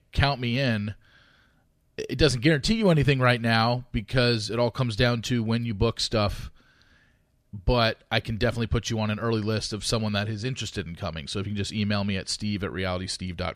count me in it doesn't guarantee you anything right now because it all comes down to when you book stuff but i can definitely put you on an early list of someone that is interested in coming so if you can just email me at steve at